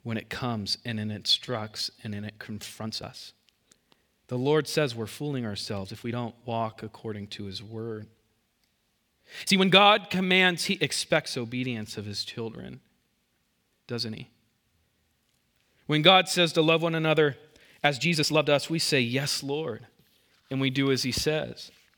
when it comes and it in instructs and in it confronts us the lord says we're fooling ourselves if we don't walk according to his word see when god commands he expects obedience of his children doesn't he when God says to love one another as Jesus loved us, we say, Yes, Lord, and we do as He says.